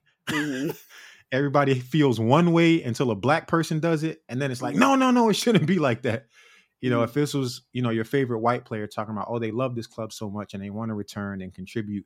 mm-hmm. everybody feels one way until a black person does it and then it's like no no no it shouldn't be like that you mm-hmm. know if this was you know your favorite white player talking about oh they love this club so much and they want to return and